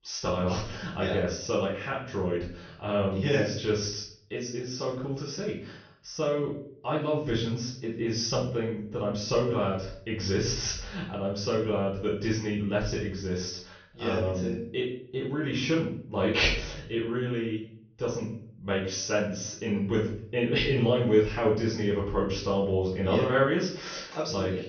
Style, I yeah. guess. So, like, Hat Droid um yeah. is just—it's—it's it's so cool to see. So, I love Visions. It is something that I'm so glad exists, and I'm so glad that Disney let it exist. Yeah, um, me too. It—it it really shouldn't. Like, it really doesn't makes sense in with in, in line with how disney have approached star wars in yeah. other areas absolutely Like